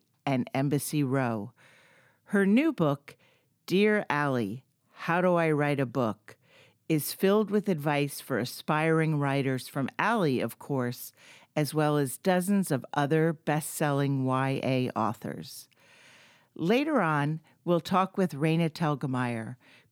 and embassy row her new book dear ally how do i write a book is filled with advice for aspiring writers from ally of course as well as dozens of other best-selling ya authors later on We'll talk with Raina Telgemeier,